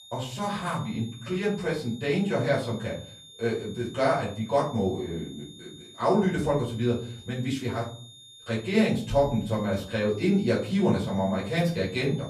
og så har vi en clear and present danger her, som kan øh, gøre, at vi godt må øh, aflytte folk osv. Men hvis vi har regeringstoppen, som er skrevet ind i arkiverne som amerikanske agenter,